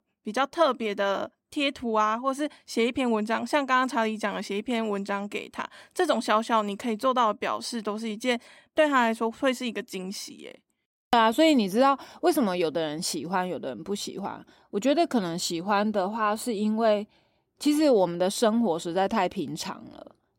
比较特别的。贴图啊，或是写一篇文章，像刚刚查理讲的，写一篇文章给他，这种小小你可以做到的表示，都是一件对他来说会是一个惊喜耶、欸。对啊，所以你知道为什么有的人喜欢，有的人不喜欢？我觉得可能喜欢的话，是因为其实我们的生活实在太平常了